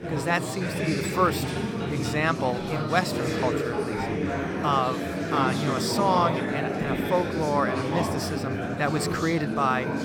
that seems to be the first example in Western culture, at least, of uh, you know, a song and and a folklore and a mysticism that was created by